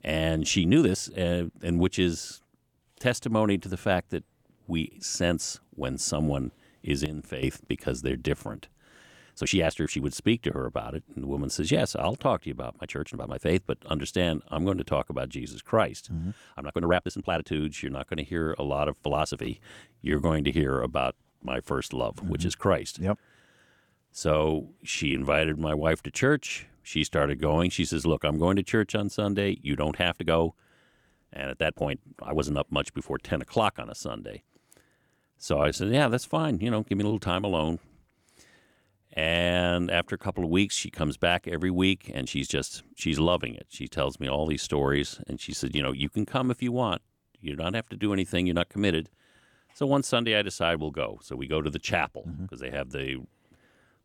and she knew this, uh, and which is testimony to the fact that we sense when someone is in faith because they're different. So she asked her if she would speak to her about it and the woman says, "Yes, I'll talk to you about my church and about my faith, but understand I'm going to talk about Jesus Christ. Mm-hmm. I'm not going to wrap this in platitudes. You're not going to hear a lot of philosophy. You're going to hear about my first love, mm-hmm. which is Christ." Yep. So she invited my wife to church. She started going. She says, "Look, I'm going to church on Sunday. You don't have to go." And at that point, I wasn't up much before 10 o'clock on a Sunday. So I said, Yeah, that's fine. You know, give me a little time alone. And after a couple of weeks, she comes back every week and she's just, she's loving it. She tells me all these stories and she said, You know, you can come if you want. You don't have to do anything. You're not committed. So one Sunday, I decide we'll go. So we go to the chapel because mm-hmm. they have the,